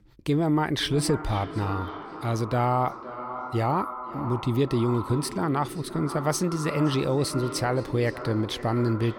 Gehen wir mal in Schlüsselpartner. Also da, ja, motivierte junge Künstler, Nachwuchskünstler, was sind diese NGOs und soziale Projekte mit spannenden